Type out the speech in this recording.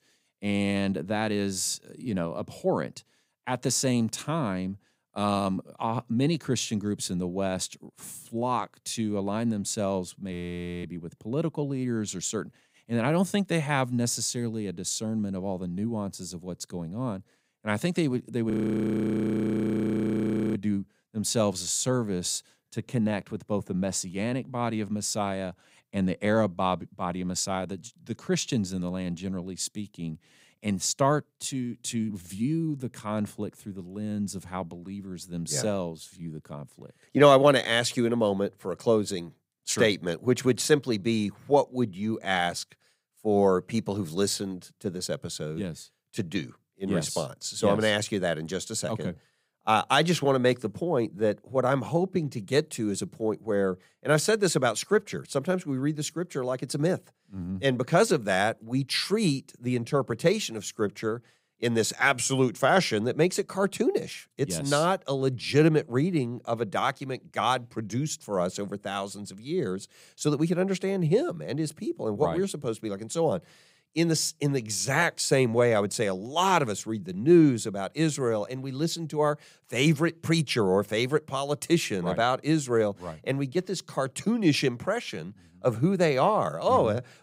and that is you know abhorrent at the same time um, uh, many christian groups in the west flock to align themselves maybe with political leaders or certain and i don't think they have necessarily a discernment of all the nuances of what's going on and i think they would they would do themselves a service to connect with both the messianic body of messiah and the Arab body of Messiah, the, the Christians in the land, generally speaking, and start to to view the conflict through the lens of how believers themselves yeah. view the conflict. You know, I want to ask you in a moment for a closing sure. statement, which would simply be, "What would you ask for people who've listened to this episode yes. to do in yes. response?" So yes. I'm going to ask you that in just a second. Okay. Uh, I just want to make the point that what I'm hoping to get to is a point where, and I said this about scripture, sometimes we read the scripture like it's a myth. Mm-hmm. And because of that, we treat the interpretation of scripture in this absolute fashion that makes it cartoonish. It's yes. not a legitimate reading of a document God produced for us over thousands of years so that we could understand him and his people and what right. we're supposed to be like and so on. In the in the exact same way, I would say a lot of us read the news about Israel, and we listen to our favorite preacher or favorite politician right. about Israel, right. and we get this cartoonish impression mm-hmm. of who they are. Oh, mm-hmm.